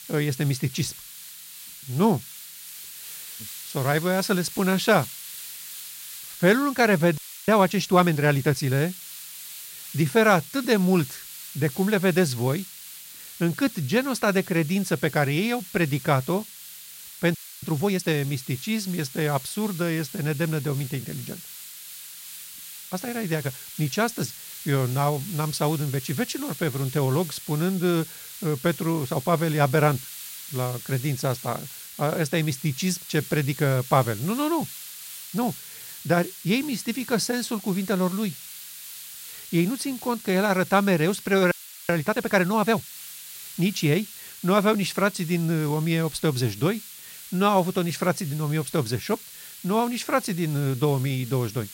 este misticism. Nu. Sorai voia să le spună așa. Felul în care vedeau acești oameni realitățile diferă atât de mult de cum le vedeți voi încât genul ăsta de credință pe care ei au predicat-o pentru voi este misticism, este absurdă, este nedemnă de o minte inteligentă. Asta era ideea că nici astăzi eu n-am să aud în veci vecilor pe vreun teolog spunând uh, Petru sau Pavel e aberant la credința asta. Asta e misticism ce predică Pavel. Nu, nu, nu. Nu. Dar ei mistifică sensul cuvintelor lui. Ei nu țin cont că el arăta mereu spre o realitate pe care nu o aveau. Nici ei, nu aveau nici frații din 1882, nu au avut-o nici frații din 1888, nu au nici frații din 2022.